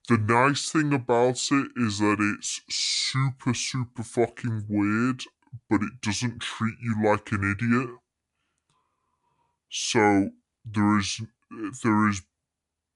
the nice thing about it is that it's super, super fucking weird, but it doesn't treat you like an idiot. So there is there is